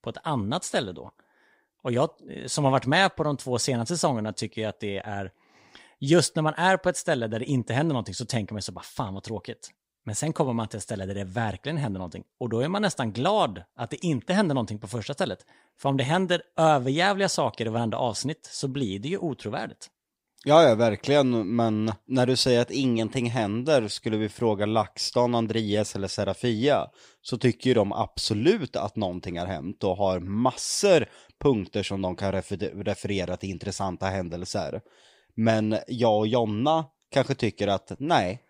på ett annat ställe då. Och jag som har varit med på de två senaste säsongerna tycker ju att det är Just när man är på ett ställe där det inte händer någonting så tänker man så bara fan vad tråkigt. Men sen kommer man till ett ställe där det verkligen händer någonting och då är man nästan glad att det inte händer någonting på första stället. För om det händer överjävliga saker i varenda avsnitt så blir det ju otrovärdigt. Ja, ja, verkligen. Men när du säger att ingenting händer, skulle vi fråga LaxTon, Andreas eller Serafia så tycker ju de absolut att någonting har hänt och har massor punkter som de kan referera till intressanta händelser. Men jag och Jonna kanske tycker att nej,